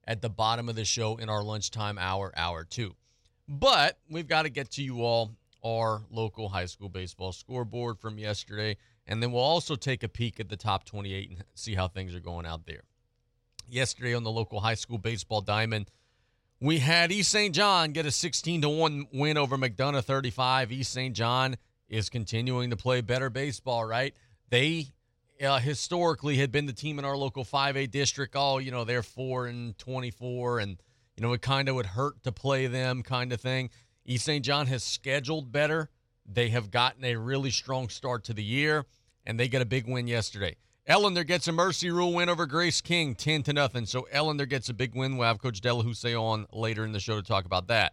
at the bottom of the show in our lunchtime hour, hour two. But we've got to get to you all. Our local high school baseball scoreboard from yesterday, and then we'll also take a peek at the top 28 and see how things are going out there. Yesterday on the local high school baseball diamond, we had East St. John get a 16 to one win over McDonough 35. East St. John is continuing to play better baseball. Right? They uh, historically had been the team in our local 5A district. All oh, you know, they're 4 and 24, and you know it kind of would hurt to play them, kind of thing. East St. John has scheduled better. They have gotten a really strong start to the year, and they get a big win yesterday. Ellender gets a mercy rule win over Grace King, 10 to nothing. So Ellender gets a big win. We'll have Coach Delahusse on later in the show to talk about that.